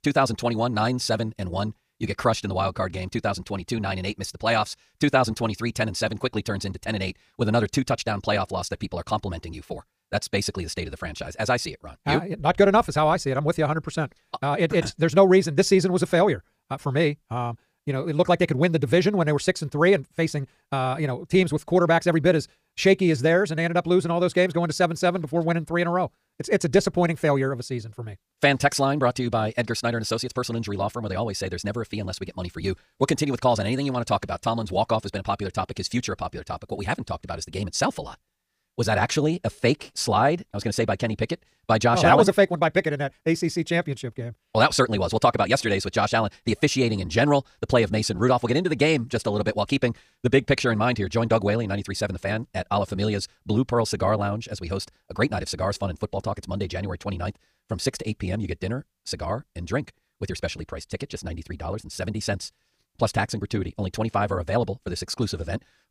2021 9 7 and 1 you get crushed in the wild card game 2022 9 and 8 miss the playoffs 2023 10 and 7 quickly turns into 10 and 8 with another two-touchdown playoff loss that people are complimenting you for. That's basically the state of the franchise, as I see it, Ron. You? Uh, not good enough is how I see it. I'm with you 100%. Uh, it, it's, there's no reason. This season was a failure uh, for me. Um, you know, it looked like they could win the division when they were 6-3 and three and facing, uh, you know, teams with quarterbacks every bit as – Shaky is theirs, and they ended up losing all those games, going to 7-7 before winning three in a row. It's, it's a disappointing failure of a season for me. Fan text line brought to you by Edgar Snyder & Associates, personal injury law firm, where they always say there's never a fee unless we get money for you. We'll continue with calls on anything you want to talk about. Tomlin's walk-off has been a popular topic. His future a popular topic. What we haven't talked about is the game itself a lot. Was that actually a fake slide? I was going to say by Kenny Pickett. By Josh oh, Allen. That was a fake one by Pickett in that ACC championship game. Well, that certainly was. We'll talk about yesterday's with Josh Allen, the officiating in general, the play of Mason Rudolph. We'll get into the game just a little bit while keeping the big picture in mind here. Join Doug Whaley and 93.7 The Fan at A la Familia's Blue Pearl Cigar Lounge as we host a great night of cigars, fun, and football talk. It's Monday, January 29th from 6 to 8 p.m. You get dinner, cigar, and drink. With your specially priced ticket, just $93.70 plus tax and gratuity. Only 25 are available for this exclusive event.